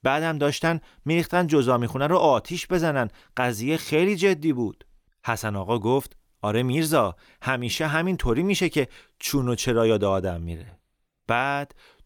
بعدم داشتن میریختن جزامی خونه رو آتیش بزنن قضیه خیلی جدی بود حسن آقا گفت آره میرزا همیشه همین طوری میشه که چون و چرا یاد آدم میره بعد